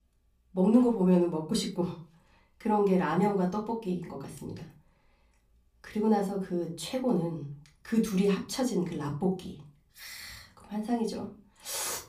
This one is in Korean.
먹는 거 보면 먹고 싶고 그런 게 라면과 떡볶이인 것 같습니다. 그리고 나서 그 최고는 그 둘이 합쳐진 그 라볶이. 하, 아, 그 환상이죠.